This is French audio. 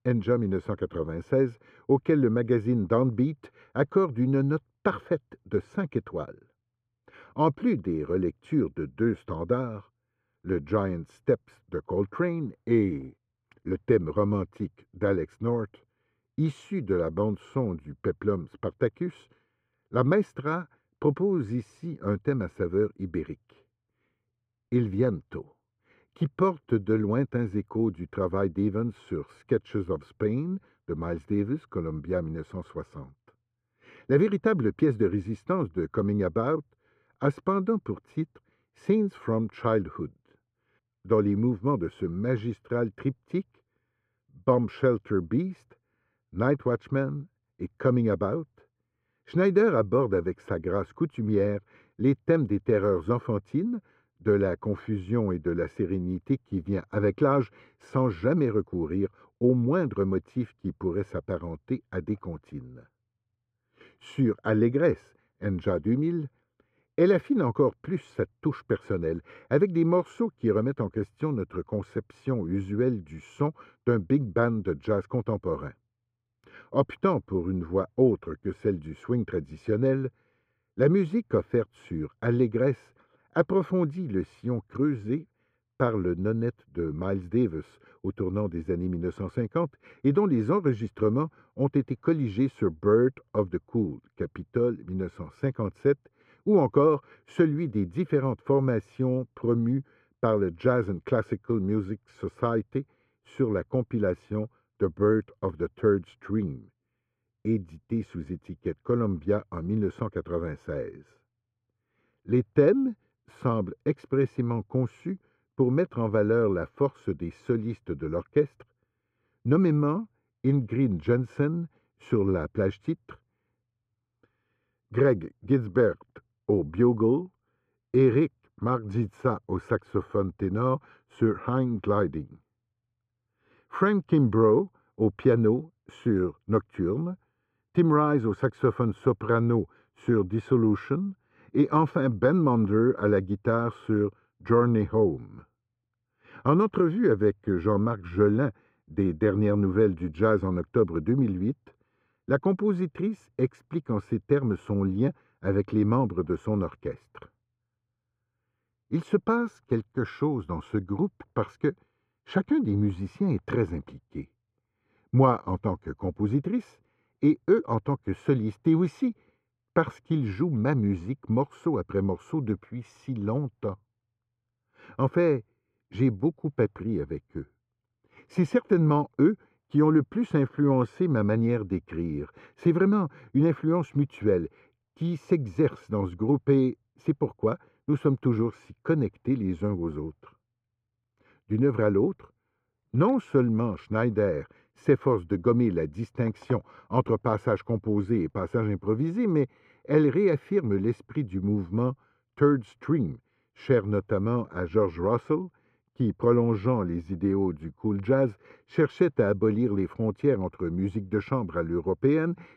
NJ 1996, auquel le magazine Downbeat accorde une note parfaite de cinq étoiles. En plus des relectures de deux standards, Le Giant Steps de Coltrane et Le thème romantique d'Alex North, Issue de la bande-son du peplum Spartacus, la maestra propose ici un thème à saveur ibérique. Il viento, qui porte de lointains échos du travail d'Evans sur Sketches of Spain de Miles Davis, Columbia, 1960. La véritable pièce de résistance de Coming About a cependant pour titre Scenes from Childhood, dans les mouvements de ce magistral triptyque, Bomb Shelter Beast. « Night Watchman » et « Coming About », Schneider aborde avec sa grâce coutumière les thèmes des terreurs enfantines, de la confusion et de la sérénité qui vient avec l'âge sans jamais recourir au moindre motif qui pourrait s'apparenter à des contines. Sur « Allégresse » NJ 2000, elle affine encore plus sa touche personnelle avec des morceaux qui remettent en question notre conception usuelle du son d'un big band de jazz contemporain optant pour une voix autre que celle du swing traditionnel, la musique offerte sur Allégresse approfondit le sillon creusé par le nonnet de Miles Davis au tournant des années 1950 et dont les enregistrements ont été colligés sur Bird of the Cool Capitol 1957 ou encore celui des différentes formations promues par le Jazz and Classical Music Society sur la compilation The Birth of the Third Stream, édité sous étiquette Columbia en 1996. Les thèmes semblent expressément conçus pour mettre en valeur la force des solistes de l'orchestre, nommément Ingrid Jensen sur la plage-titre, Greg Gisbert au bugle, Eric Marditsa au saxophone ténor sur Hind Gliding. Frank Kimbrough au piano sur Nocturne, Tim Rice au saxophone soprano sur Dissolution et enfin Ben Mander à la guitare sur Journey Home. En entrevue avec Jean-Marc jolin des dernières nouvelles du jazz en octobre 2008, la compositrice explique en ces termes son lien avec les membres de son orchestre. Il se passe quelque chose dans ce groupe parce que, Chacun des musiciens est très impliqué. Moi, en tant que compositrice et eux en tant que solistes, et aussi parce qu'ils jouent ma musique morceau après morceau depuis si longtemps. En fait, j'ai beaucoup appris avec eux. C'est certainement eux qui ont le plus influencé ma manière d'écrire. C'est vraiment une influence mutuelle qui s'exerce dans ce groupe et c'est pourquoi nous sommes toujours si connectés les uns aux autres d'une œuvre à l'autre non seulement Schneider s'efforce de gommer la distinction entre passage composé et passage improvisé mais elle réaffirme l'esprit du mouvement Third Stream cher notamment à George Russell qui prolongeant les idéaux du cool jazz cherchait à abolir les frontières entre musique de chambre à l'européenne